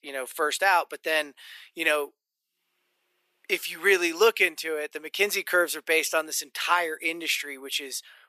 you know first out, but then you know if you really look into it, the McKinsey curves are based on this entire industry, which is